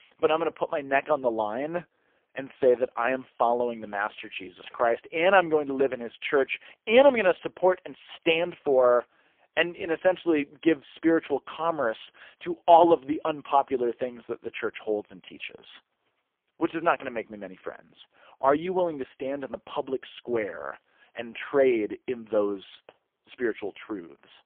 but I'm going to put my neck on the line? And say that I am following the Master Jesus Christ and I'm going to live in his church and I'm going to support and stand for and, in essentially, give spiritual commerce to all of the unpopular things that the church holds and teaches, which is not going to make me many friends. Are you willing to stand in the public square and trade in those spiritual truths?